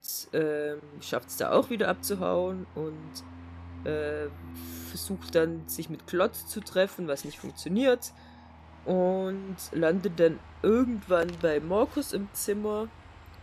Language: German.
ähm, schafft es da auch wieder abzuhauen und versucht dann sich mit Klotz zu treffen was nicht funktioniert und landet dann irgendwann bei Markus im Zimmer